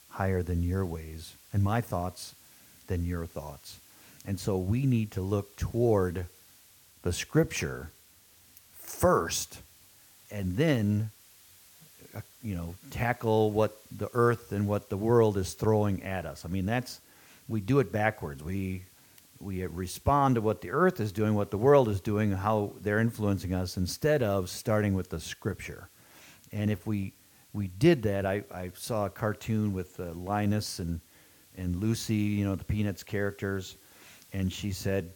higher than your ways, and my thoughts than your thoughts. And so we need to look toward the scripture first, and then, you know, tackle what the earth and what the world is throwing at us. I mean, that's, we do it backwards. We, we respond to what the earth is doing what the world is doing how they're influencing us instead of starting with the scripture and if we we did that i, I saw a cartoon with uh, linus and and lucy you know the peanuts characters and she said